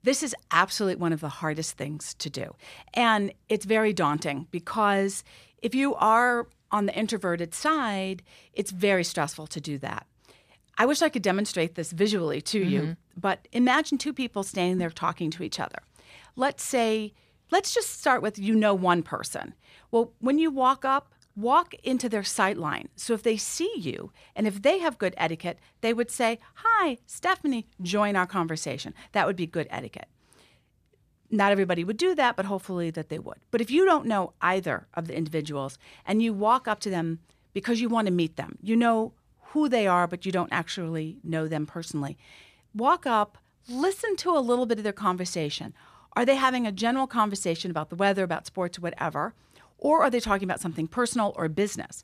This is absolutely one of the hardest things to do. And it's very daunting because if you are on the introverted side, it's very stressful to do that. I wish I could demonstrate this visually to mm-hmm. you, but imagine two people standing there talking to each other. Let's say, let's just start with you know one person. Well, when you walk up, walk into their sight line. So if they see you and if they have good etiquette, they would say, Hi, Stephanie, join our conversation. That would be good etiquette. Not everybody would do that, but hopefully that they would. But if you don't know either of the individuals and you walk up to them because you want to meet them, you know who they are, but you don't actually know them personally, walk up, listen to a little bit of their conversation. Are they having a general conversation about the weather, about sports, whatever? Or are they talking about something personal or business?